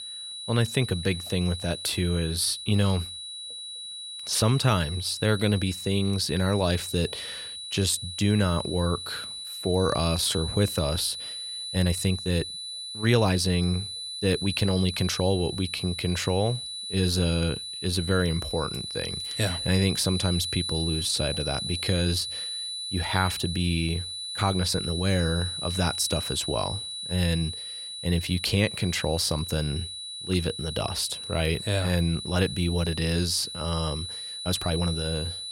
Well, and I think a big thing with that too is, you know, sometimes there are going to be things in our life that just do not work for us or with us and i think that realizing that we can only control what we can control is a is a very important thing. Yeah. And i think sometimes people lose sight of that because you have to be cognizant and aware of that stuff as well. And and if you can't control something, leave it in the dust, right? Yeah. And let it be what it is. Um i was probably one of the